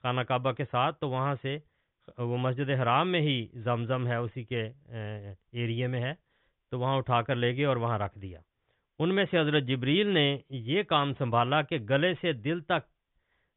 خانہ کعبہ کے ساتھ تو وہاں سے وہ مسجد حرام میں ہی زمزم ہے اسی کے ایریے میں ہے تو وہاں اٹھا کر لے گئے اور وہاں رکھ دیا ان میں سے حضرت جبریل نے یہ کام سنبھالا کہ گلے سے دل تک